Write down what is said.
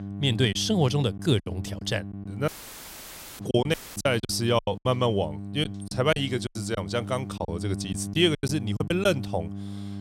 面对生活中的各种挑战。那国内，再来就是要慢慢往，因为裁判一个就是这样，像刚考核这个机制。第二个就是你会被认同